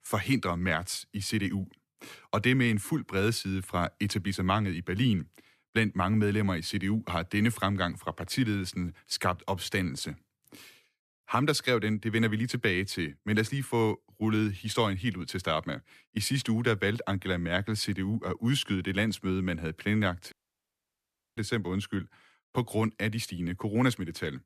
Forhindre März i CDU. Og det med en fuld bredside fra etablissementet i Berlin, Blandt mange medlemmer i CDU har denne fremgang fra partiledelsen skabt opstandelse. Ham, der skrev den, det vender vi lige tilbage til, men lad os lige få rullet historien helt ud til start med. I sidste uge, der valgte Angela Merkel CDU at udskyde det landsmøde, man havde planlagt til 4. december, undskyld, på grund af de stigende coronasmittetal.